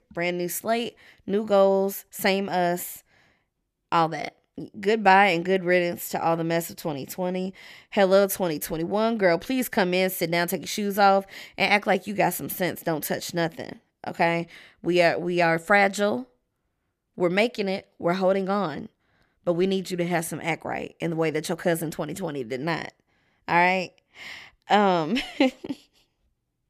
brand new slate, new goals, same us, all that. Goodbye and good riddance to all the mess of 2020. Hello, 2021. Girl, please come in, sit down, take your shoes off, and act like you got some sense. Don't touch nothing. Okay. We are we are fragile. We're making it. We're holding on. But we need you to have some act right in the way that your cousin 2020 did not. All right? Um